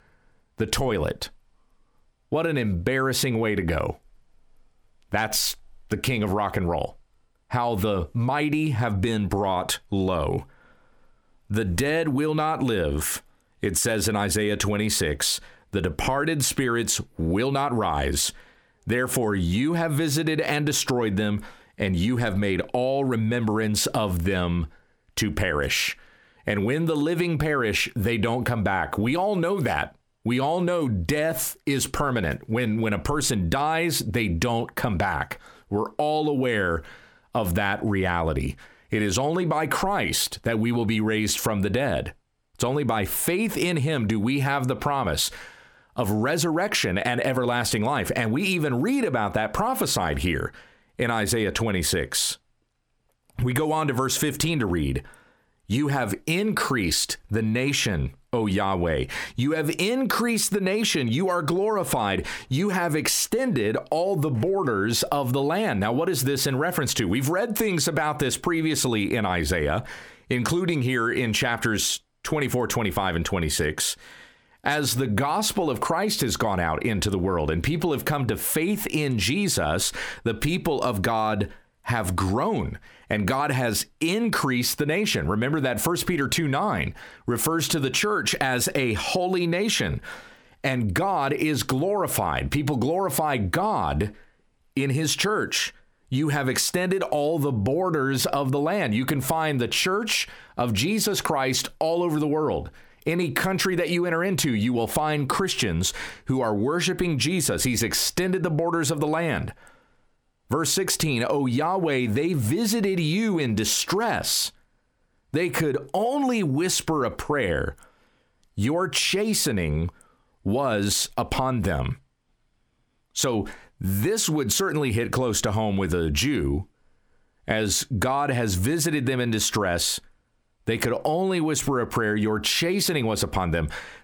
the toilet. What an embarrassing way to go. That's the king of rock and roll. How the mighty have been brought low. The dead will not live, it says in Isaiah 26. The departed spirits will not rise. Therefore, you have visited and destroyed them, and you have made all remembrance of them. To perish. And when the living perish, they don't come back. We all know that. We all know death is permanent. When, when a person dies, they don't come back. We're all aware of that reality. It is only by Christ that we will be raised from the dead. It's only by faith in Him do we have the promise of resurrection and everlasting life. And we even read about that prophesied here in Isaiah 26. We go on to verse 15 to read. You have increased the nation, O Yahweh. You have increased the nation. You are glorified. You have extended all the borders of the land. Now, what is this in reference to? We've read things about this previously in Isaiah, including here in chapters 24, 25, and 26. As the gospel of Christ has gone out into the world and people have come to faith in Jesus, the people of God have grown. And God has increased the nation. Remember that 1 Peter 2 9 refers to the church as a holy nation. And God is glorified. People glorify God in His church. You have extended all the borders of the land. You can find the church of Jesus Christ all over the world. Any country that you enter into, you will find Christians who are worshiping Jesus. He's extended the borders of the land. Verse 16, O Yahweh, they visited you in distress. They could only whisper a prayer. Your chastening was upon them. So this would certainly hit close to home with a Jew. As God has visited them in distress, they could only whisper a prayer. Your chastening was upon them.